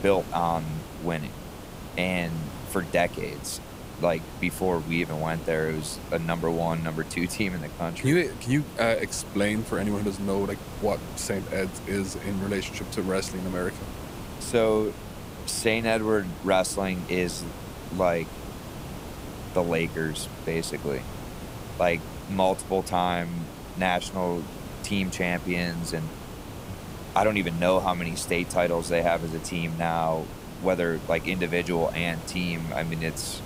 built on winning, and for decades. Like before we even went there, it was a number one, number two team in the country. Can you can you uh, explain for anyone who doesn't know like what Saint Ed's is in relationship to wrestling in America? So Saint Edward wrestling is like the Lakers, basically, like multiple time national team champions, and I don't even know how many state titles they have as a team now, whether like individual and team. I mean, it's